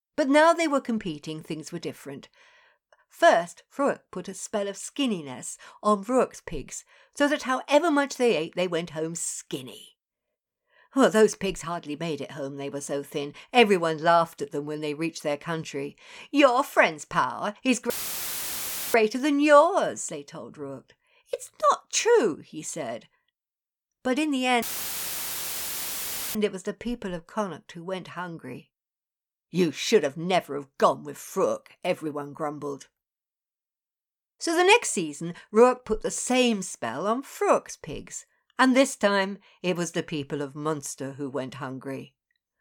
But now they were competing, things were different. First, Fruirk put a spell of skinniness on Fruirk's pigs, so that however much they ate, they went home skinny. Well, those pigs hardly made it home, they were so thin. Everyone laughed at them when they reached their country. Your friend's power is greater than yours, they told Rook. It's not true, he said. But in the end it was the people of Connacht who went hungry. You should have never have gone with Frook, everyone grumbled. So the next season Rook put the same spell on Frook's pigs, and this time it was the people of Munster who went hungry.